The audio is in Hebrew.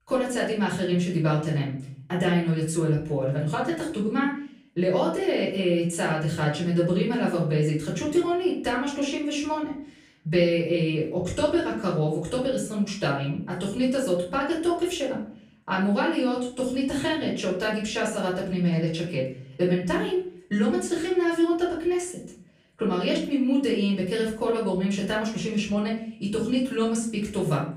כל הצעדים האחרים שדיברת עליהם עדיין לא יצאו אל הפועל. ואני יכולה לתת לך דוגמה לעוד צעד אחד שמדברים עליו הרבה, זה התחדשות עירונית, תמ"א 38. באוקטובר הקרוב, אוקטובר 22, התוכנית הזאת פג התוקף שלה. אמורה להיות תוכנית אחרת שאותה גיבשה שרת הפנים איילת שקד, ובינתיים לא מצליחים להעביר אותה בכנסת. כלומר, יש תמימות דעים בקרב כל הגורמים שתמ"א 38 היא תוכנית לא מספיק טובה,